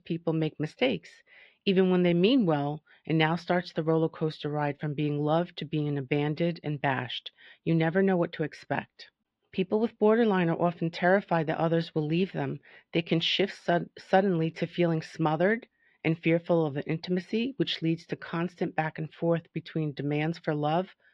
people make mistakes. Even when they mean well and now starts the roller coaster ride from being loved to being abandoned and bashed, you never know what to expect. People with borderline are often terrified that others will leave them. They can shift sud- suddenly to feeling smothered and fearful of an intimacy which leads to constant back and forth between demands for love